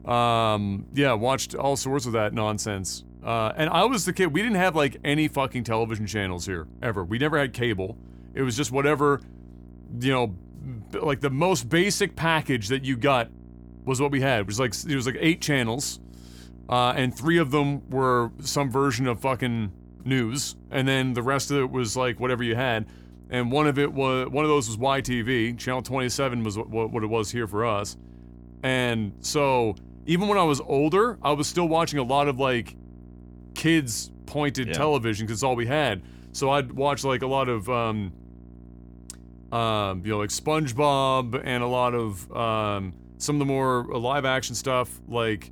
um yeah watched all sorts of that nonsense uh and i was the kid we didn't have like any fucking television channels here ever we never had cable it was just whatever you know like the most basic package that you got was what we had it was like it was like eight channels uh and three of them were some version of fucking news and then the rest of it was like whatever you had and one of it was one of those was ytv channel 27 was what it was here for us and so Even when I was older, I was still watching a lot of like kids pointed television because it's all we had. So I'd watch like a lot of, um, uh, you know, like SpongeBob and a lot of um, some of the more live action stuff like